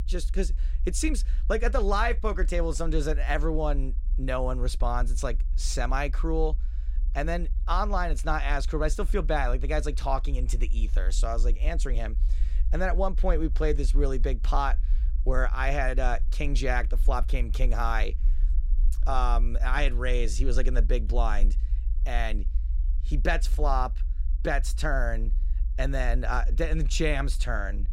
just cause it seems like at the live poker table sometimes that everyone, no one responds. It's like semi-cruel. And then online it's not as cruel, but I still feel bad. Like the guy's like talking into the ether. So I was like answering him. And then at one point we played this really big pot where I had uh King Jack, the flop came King High. Um I had raised, He was like in the big blind, and he bets flop, bets turn. And then, uh, then, the jam's turn,